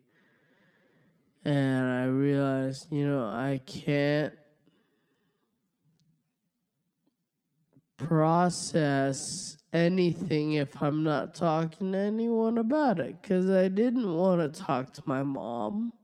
and I realized you know I can't process anything if I'm not talking to anyone about it because I didn't want to talk to my mom